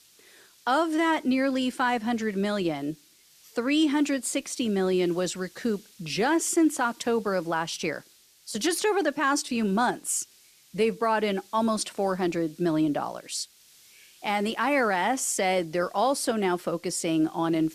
Of that nearly 500 million, 360 million was recouped just since October of last year. So just over the past few months, they've brought in almost 400 million dollars. And the IRS said they're also now focusing on